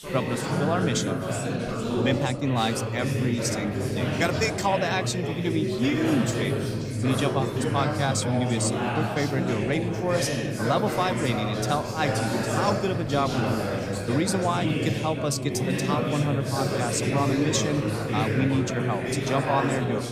for helping us fulfill our mission. Of impacting lives every single day. We've got a big call to action. If you can do me a huge favor when you jump off this podcast, if you can do us a quick favor and do a rating for us, a level five rating and tell iTunes how good of a job we're doing. The reason why you could help us get to the top 100 podcast. So we're on a mission. Uh, we need your help to so jump on there, do a